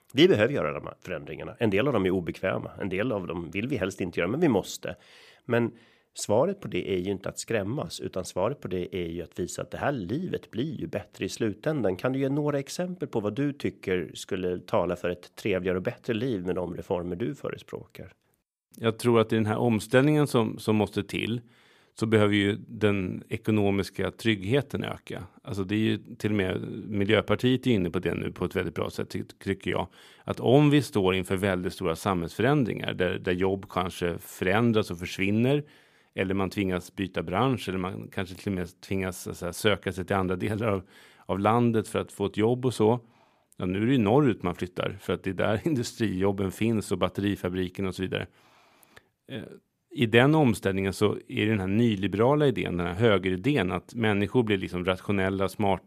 vi behöver göra de här förändringarna. En del av dem är obekväma, en del av dem vill vi helst inte göra, men vi måste men Svaret på det är ju inte att skrämmas utan svaret på det är ju att visa att det här livet blir ju bättre i slutändan. Kan du ge några exempel på vad du tycker skulle tala för ett trevligare och bättre liv med de reformer du förespråkar? Jag tror att i den här omställningen som som måste till så behöver ju den ekonomiska tryggheten öka. Alltså, det är ju till och med miljöpartiet är inne på det nu på ett väldigt bra sätt tycker jag att om vi står inför väldigt stora samhällsförändringar där, där jobb kanske förändras och försvinner. Eller man tvingas byta bransch eller man kanske till och med tvingas alltså här, söka sig till andra delar av, av landet för att få ett jobb och så. Ja, nu är det ju norrut man flyttar för att det är där industrijobben finns och batterifabriken och så vidare. Eh, I den omställningen så är det den här nyliberala idén, den här högeridén, att människor blir liksom rationella,